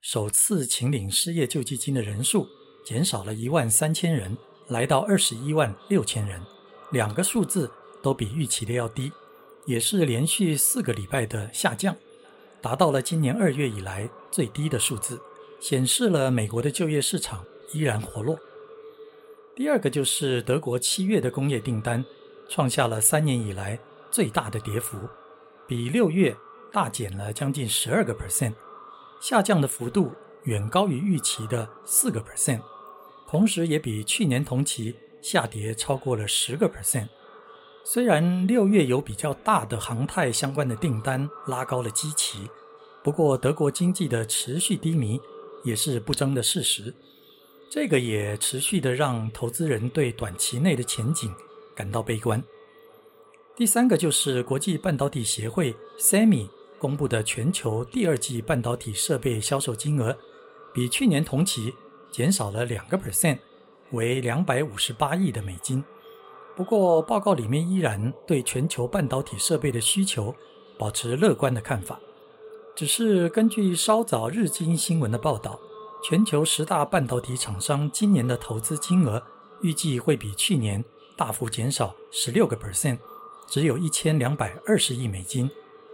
首次请领失业救济金的人数减少了一万三千人，来到二十一万六千人，两个数字都比预期的要低，也是连续四个礼拜的下降，达到了今年二月以来最低的数字。显示了美国的就业市场依然活络。第二个就是德国七月的工业订单创下了三年以来最大的跌幅，比六月大减了将近十二个 percent，下降的幅度远高于预期的四个 percent，同时也比去年同期下跌超过了十个 percent。虽然六月有比较大的航太相关的订单拉高了基期，不过德国经济的持续低迷。也是不争的事实，这个也持续的让投资人对短期内的前景感到悲观。第三个就是国际半导体协会 s a m i 公布的全球第二季半导体设备销售金额，比去年同期减少了两个 percent，为两百五十八亿的美金。不过报告里面依然对全球半导体设备的需求保持乐观的看法。只是根据稍早日经新闻的报道，全球十大半导体厂商今年的投资金额预计会比去年大幅减少十六个 percent 只有一千两百二十亿美金